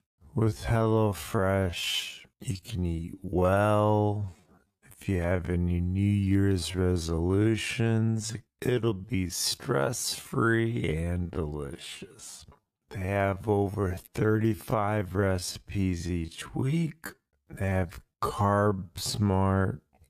With HelloFresh, you can eat well. If you have any New Year's resolutions, it'll be stress free and delicious. They have over 35 recipes each week. They have Carb Smart